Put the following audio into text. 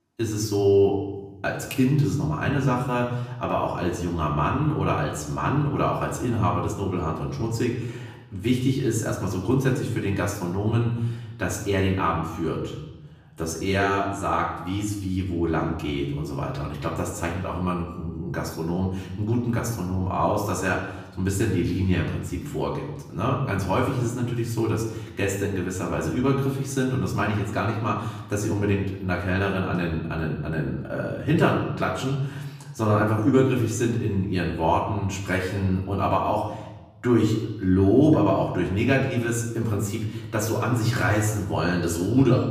ist es so. Als Kind ist es nochmal eine Sache, aber auch als junger Mann oder als Mann oder auch als Inhaber des Nobelhart und Schmutzig. Wichtig ist erstmal so grundsätzlich für den Gastronomen, dass er den Abend führt. Dass er sagt, wie es wie, wo lang geht und so weiter. Und ich glaube, das zeichnet auch immer einen Gastronom, einen guten Gastronom aus, dass er so ein bisschen die Linie im Prinzip vorgibt. Ne? Ganz häufig ist es natürlich so, dass Gäste in gewisser Weise übergriffig sind. Und das meine ich jetzt gar nicht mal, dass sie unbedingt einer Kellnerin an den, an den, an den äh, Hintern klatschen, sondern einfach übergriffig sind in ihren Worten, sprechen und aber auch durch Lob, aber auch durch Negatives im Prinzip das so an sich reißen wollen, das Ruder.